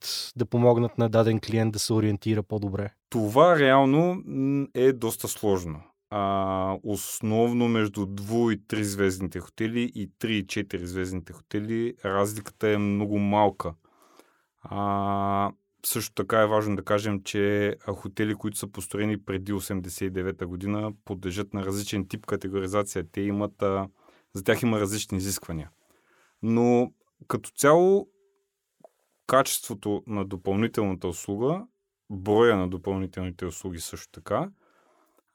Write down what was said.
да помогнат на даден клиент да се ориентира по-добре? Това реално е доста сложно. А, основно между 2 и 3 звездните хотели и 3 и 4 звездните хотели разликата е много малка. А, също така е важно да кажем, че хотели, които са построени преди 1989 година, подлежат на различен тип категоризация, те имат а, за тях има различни изисквания. Но като цяло качеството на допълнителната услуга, броя на допълнителните услуги също така